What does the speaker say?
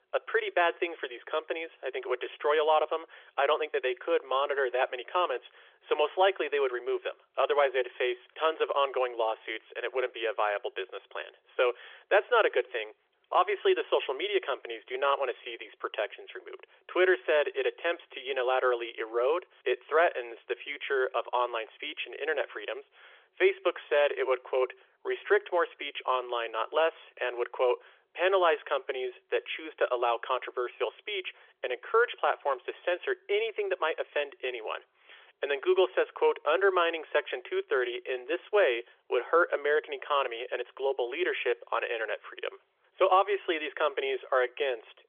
a pretty bad thing for these companies. I think it would destroy a lot of them. I don't think that they could monitor that many comments. So, most likely, they would remove them. Otherwise, they'd face tons of ongoing lawsuits and it wouldn't be a viable business plan. So, that's not a good thing. Obviously, the social media companies do not want to see these protections removed. Twitter said it attempts to unilaterally erode, it threatens the future of online speech and internet freedoms. Facebook said it would quote, Restrict more speech online, not less, and would, quote, penalize companies that choose to allow controversial speech and encourage platforms to censor anything that might offend anyone. And then Google says, quote, undermining Section 230 in this way would hurt American economy and its global leadership on internet freedom. So obviously, these companies are against